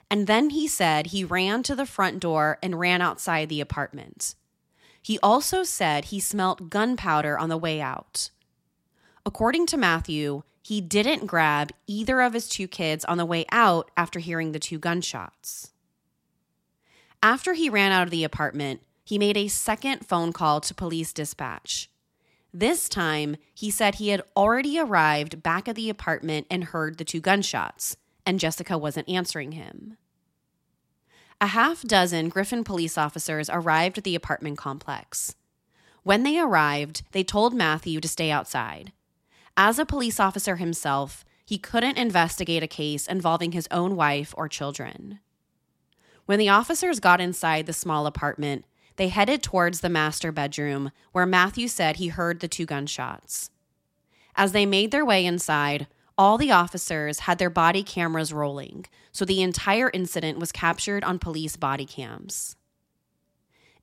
and then he said he ran to the front door and ran outside the apartment. He also said he smelt gunpowder on the way out. According to Matthew, he didn't grab either of his two kids on the way out after hearing the two gunshots. After he ran out of the apartment, he made a second phone call to police dispatch. This time, he said he had already arrived back at the apartment and heard the two gunshots, and Jessica wasn't answering him. A half dozen Griffin police officers arrived at the apartment complex. When they arrived, they told Matthew to stay outside. As a police officer himself, he couldn't investigate a case involving his own wife or children. When the officers got inside the small apartment, they headed towards the master bedroom where Matthew said he heard the two gunshots. As they made their way inside, all the officers had their body cameras rolling, so the entire incident was captured on police body cams.